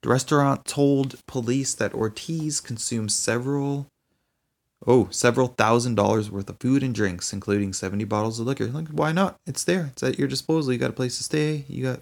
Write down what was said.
The restaurant told police that Ortiz consumed several oh several thousand dollars worth of food and drinks including 70 bottles of liquor like, why not it's there it's at your disposal you got a place to stay you got